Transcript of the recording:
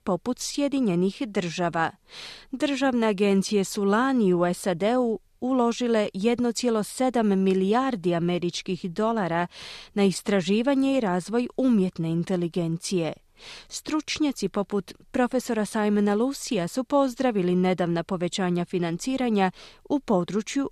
poput Sjedinjenih država. Državne agencije su lani u SAD-u Uložile 1.7 milijardi američkih dolara na istraživanje i razvoj umjetne inteligencije. Stručnjaci poput profesora Simona Lusija su pozdravili nedavna povećanja financiranja u području